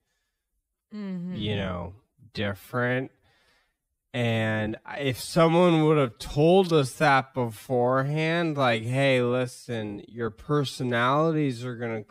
you know different. And if someone would have told us that beforehand like, "Hey, listen, your personalities are going to